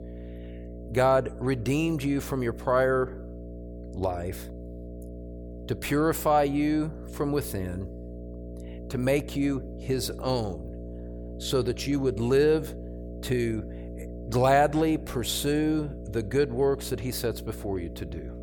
God redeemed you from your prior life to purify you from within, to make you his own, so that you would live to. Gladly pursue the good works that he sets before you to do,